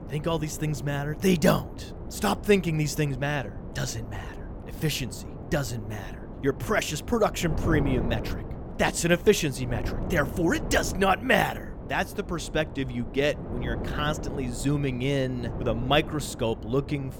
Think all these things matter? They don't. Stop thinking these things matter. Doesn't matter. Efficiency doesn't matter. Your precious production premium metric. That's an efficiency metric. Therefore, it does not matter. That's the perspective you get when you're constantly zooming in with a microscope looking